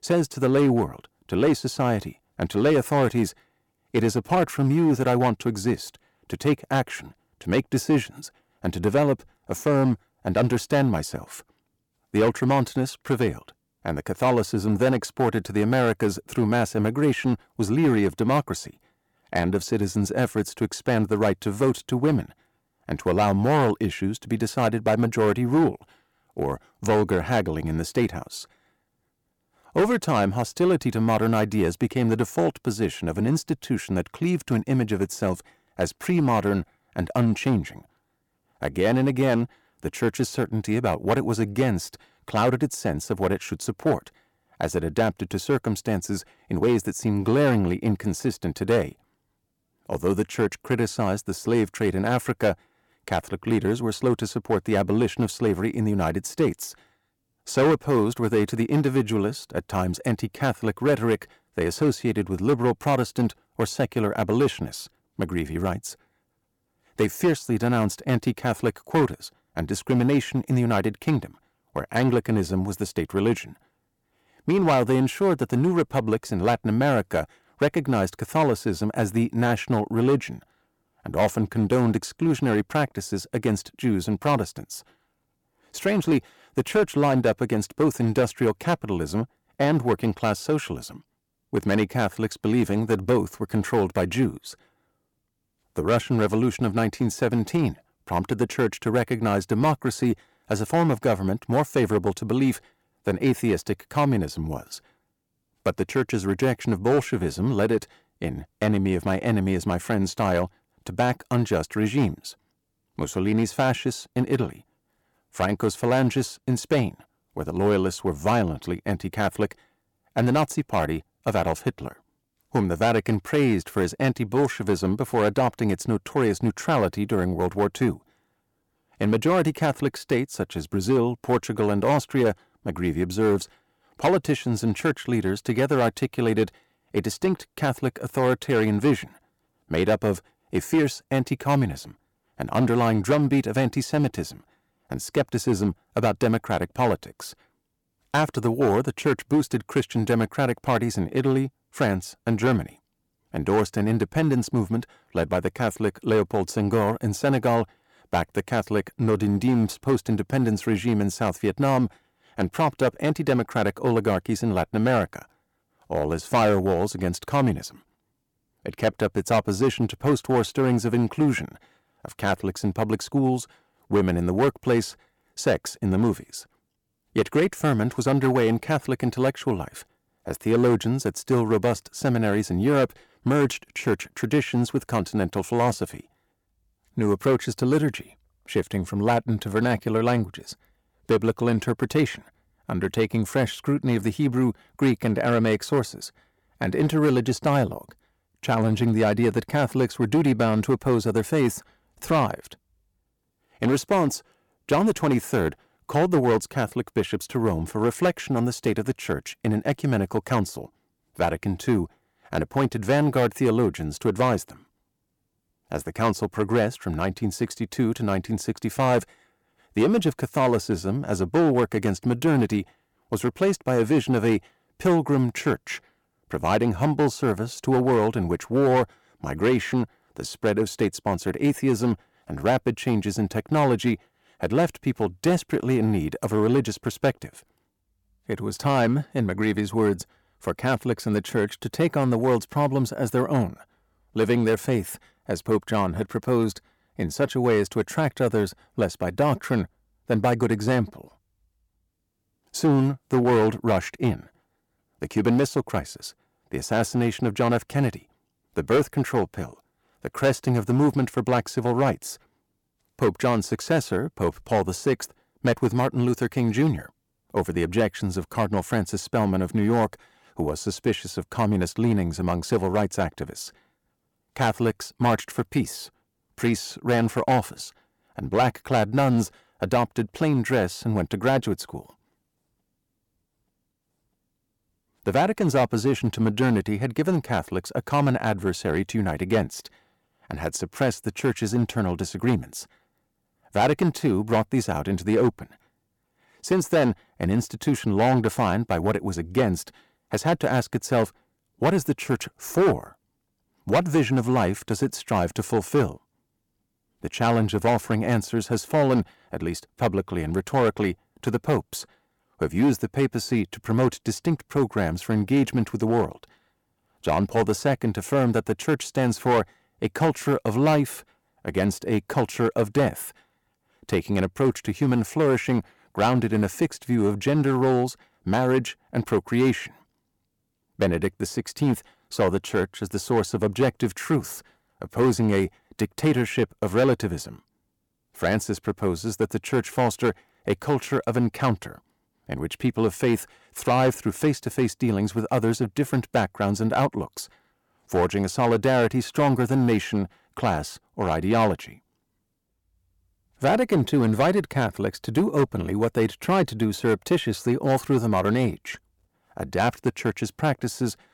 says to the lay world, to lay society, and to lay authorities, it is apart from you that I want to exist, to take action, to make decisions, and to develop, affirm, and understand myself. The ultramontanus prevailed, and the Catholicism then exported to the Americas through mass immigration was leery of democracy, and of citizens' efforts to expand the right to vote to women, and to allow moral issues to be decided by majority rule, or vulgar haggling in the State House. Over time, hostility to modern ideas became the default position of an institution that cleaved to an image of itself as pre modern and unchanging. Again and again, the Church's certainty about what it was against clouded its sense of what it should support, as it adapted to circumstances in ways that seem glaringly inconsistent today. Although the Church criticized the slave trade in Africa, Catholic leaders were slow to support the abolition of slavery in the United States. So opposed were they to the individualist, at times anti Catholic rhetoric they associated with liberal Protestant or secular abolitionists, McGreevy writes. They fiercely denounced anti Catholic quotas and discrimination in the United Kingdom, where Anglicanism was the state religion. Meanwhile, they ensured that the new republics in Latin America recognized Catholicism as the national religion, and often condoned exclusionary practices against Jews and Protestants. Strangely, the Church lined up against both industrial capitalism and working class socialism, with many Catholics believing that both were controlled by Jews. The Russian Revolution of 1917 prompted the Church to recognize democracy as a form of government more favorable to belief than atheistic communism was. But the Church's rejection of Bolshevism led it, in enemy of my enemy is my friend style, to back unjust regimes. Mussolini's fascists in Italy. Franco's Falanges in Spain, where the Loyalists were violently anti Catholic, and the Nazi Party of Adolf Hitler, whom the Vatican praised for his anti Bolshevism before adopting its notorious neutrality during World War II. In majority Catholic states such as Brazil, Portugal, and Austria, McGreevy observes, politicians and church leaders together articulated a distinct Catholic authoritarian vision, made up of a fierce anti communism, an underlying drumbeat of anti Semitism and skepticism about democratic politics. After the war, the church boosted Christian democratic parties in Italy, France, and Germany, endorsed an independence movement led by the Catholic Leopold Senghor in Senegal, backed the Catholic Nodindim's post-independence regime in South Vietnam, and propped up anti-democratic oligarchies in Latin America, all as firewalls against communism. It kept up its opposition to post-war stirrings of inclusion, of Catholics in public schools, Women in the workplace, sex in the movies. Yet, great ferment was underway in Catholic intellectual life as theologians at still robust seminaries in Europe merged church traditions with continental philosophy. New approaches to liturgy, shifting from Latin to vernacular languages, biblical interpretation, undertaking fresh scrutiny of the Hebrew, Greek, and Aramaic sources, and interreligious dialogue, challenging the idea that Catholics were duty bound to oppose other faiths, thrived. In response, John XXIII called the world's Catholic bishops to Rome for reflection on the state of the Church in an ecumenical council, Vatican II, and appointed vanguard theologians to advise them. As the council progressed from 1962 to 1965, the image of Catholicism as a bulwark against modernity was replaced by a vision of a pilgrim church, providing humble service to a world in which war, migration, the spread of state sponsored atheism, and rapid changes in technology had left people desperately in need of a religious perspective it was time in mcgreevy's words for catholics and the church to take on the world's problems as their own living their faith as pope john had proposed in such a way as to attract others less by doctrine than by good example. soon the world rushed in the cuban missile crisis the assassination of john f kennedy the birth control pill. The cresting of the movement for black civil rights. Pope John's successor, Pope Paul VI, met with Martin Luther King, Jr., over the objections of Cardinal Francis Spellman of New York, who was suspicious of communist leanings among civil rights activists. Catholics marched for peace, priests ran for office, and black clad nuns adopted plain dress and went to graduate school. The Vatican's opposition to modernity had given Catholics a common adversary to unite against. And had suppressed the Church's internal disagreements. Vatican II brought these out into the open. Since then, an institution long defined by what it was against has had to ask itself what is the Church for? What vision of life does it strive to fulfill? The challenge of offering answers has fallen, at least publicly and rhetorically, to the popes, who have used the papacy to promote distinct programs for engagement with the world. John Paul II affirmed that the Church stands for. A culture of life against a culture of death, taking an approach to human flourishing grounded in a fixed view of gender roles, marriage, and procreation. Benedict XVI saw the Church as the source of objective truth, opposing a dictatorship of relativism. Francis proposes that the Church foster a culture of encounter, in which people of faith thrive through face to face dealings with others of different backgrounds and outlooks. Forging a solidarity stronger than nation, class, or ideology. Vatican II invited Catholics to do openly what they'd tried to do surreptitiously all through the modern age adapt the Church's practices